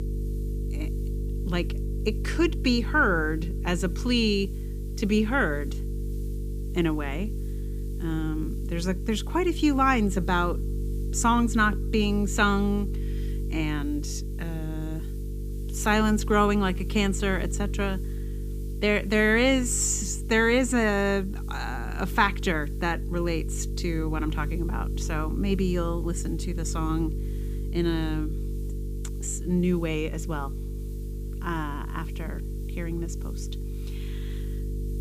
it like it could be heard as a plea to be heard, in a way. Um, there's like there's quite a few lines about songs not being sung, and uh, silence growing like a cancer, etc. There, there is there is a, a factor that relates to what I'm talking about. So maybe you'll listen to the song in a new way as well uh, after hearing this post.